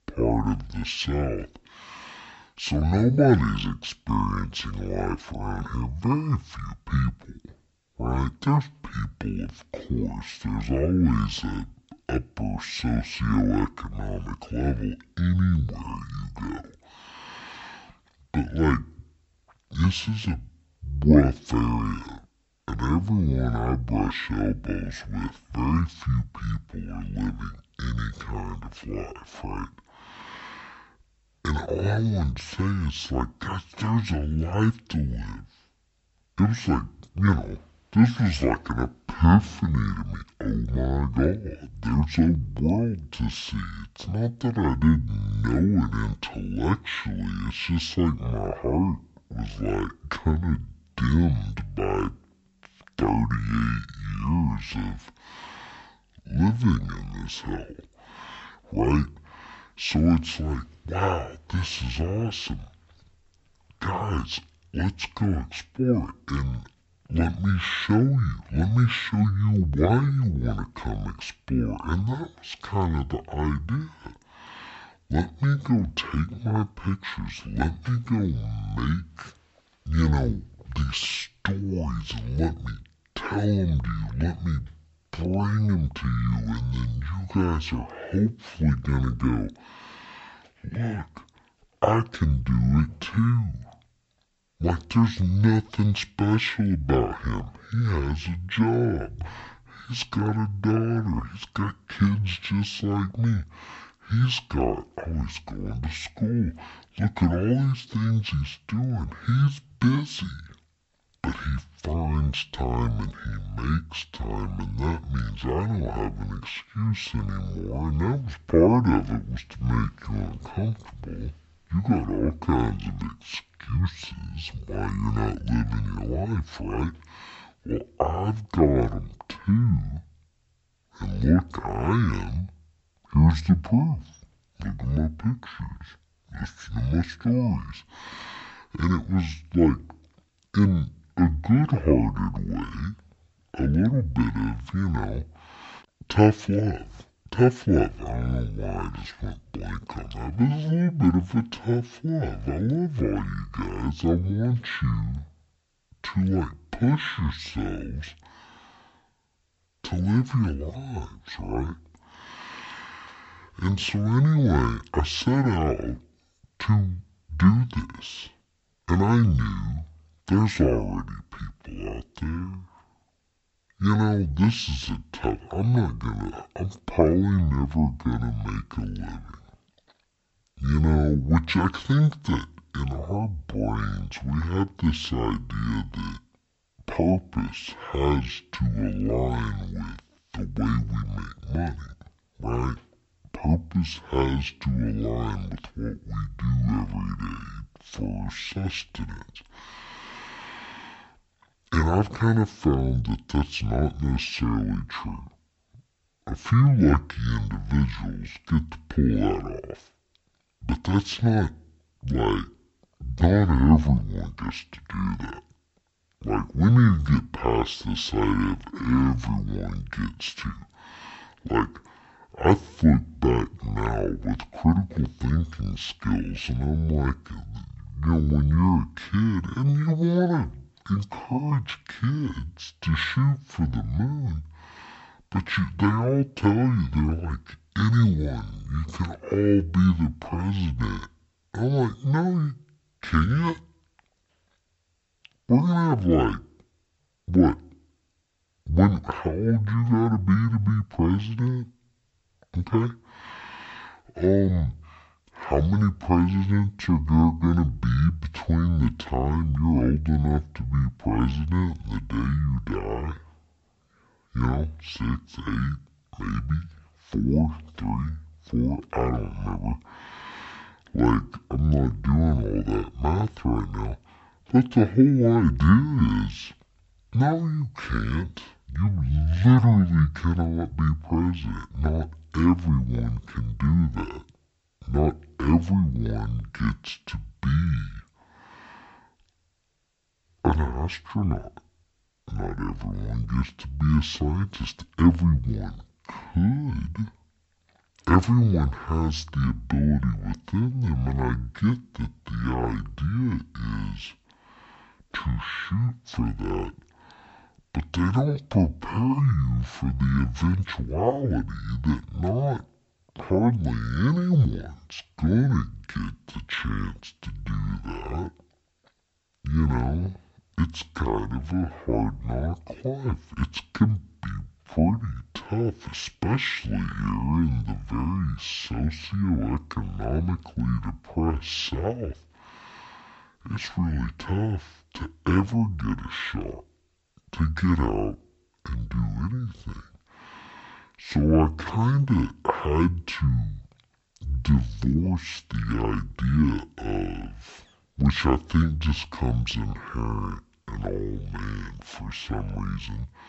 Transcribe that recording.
part of the south so nobody's experiencing life around here very few people right there's people of course there's always a upper socioeconomic level anywhere you go but like this is a rough area and everyone i brush elbows with very few people are living any kind of life right and all i want to say is like guys there's a life to live it was like you know this was like an epiphany to me oh my god there's a world to see it's not that i didn't know it intellectually it's just like my heart was like kind of dimmed by 38 years of living in this hell right so it's like wow this is awesome guys let's go explore it and let me show you. Let me show you why you want to come explore. And that was kind of the idea. Let me go take my pictures. Let me go make, you know, these stories and let me tell them to you. Let me bring them to you. And then you guys are hopefully going to go, look, I can do it too. Like there's nothing special about him. He has a job. He's got a daughter. He's got kids just like me. He's got, oh, he's going to school. Look at all these things he's doing. He's busy. But he finds time and he makes time, and that means I don't have an excuse anymore. And that was part of it was to make you uncomfortable. You got all kinds of excuses why you're not living your life, right? Well, I've got them too. And look, I am. Here's the proof. Look at my pictures, listen to my stories. And it was like in a good hearted way, a little bit of, you know, tough love. Tough love. I don't know why I just went blank on that, but it's a little bit of a tough love. I love all you guys. I want you to like push yourselves to live your lives, right? And so, anyway, I set out to do this. And I knew there's already people out there. You know, this is a tough, I'm not going to, I'm probably never going to make a living. You know, which I think that in our brains, we have this idea that purpose has to align with the way we make money, right? Purpose has to align with what we do every day for sustenance. And I've kind of found that that's not necessarily true. A few lucky individuals get to pull that off, but that's not like, not everyone gets to do that. Like we need to get past this idea of everyone gets to, like I look back now with critical thinking skills, and I'm like, you know, when you're a kid, and you want to encourage kids to shoot for the moon, but you, they all tell you they're like anyone, you can all be the president. I'm like, no, you can't. We're gonna have like, what? When? How old you got to be to be president? Okay. Um, how many presidents are there gonna be between the time you're old enough to be president and the day you die? You know, six, eight, maybe four, three, four, I don't remember. Like, I'm not doing all that math right now. But the whole idea is no, you can't. You literally cannot be president. Not everyone can do that. Not everyone gets to be an astronaut. Not everyone gets to be a scientist. Everyone could. Everyone has the ability within them. And I get that the idea is to shoot for that, but they don't prepare you for the eventuality that not. Hardly anyone's going to get the chance to do that. You know, it's kind of a hard knock life. It can be pretty tough, especially here in the very socioeconomically depressed South. It's really tough to ever get a shot to get out and do anything. So I kind of had to divorce the idea of, which I think just comes inherent in all men for some reason,